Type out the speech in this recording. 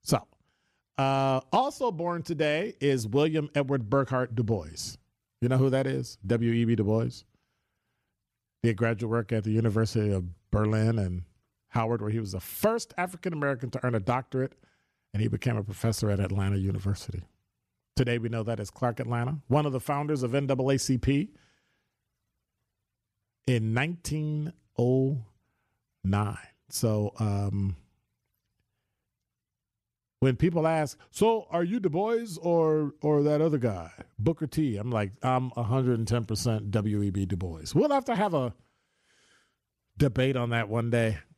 so uh, also born today is william edward Burkhart du bois you know who that is? W.E.B. Du Bois. Did graduate work at the University of Berlin and Howard, where he was the first African American to earn a doctorate, and he became a professor at Atlanta University. Today we know that as Clark Atlanta, one of the founders of NAACP. In 1909. So, um, when people ask, so are you Du Bois or or that other guy? Booker T, I'm like, I'm 110% WEB Du Bois. We'll have to have a debate on that one day.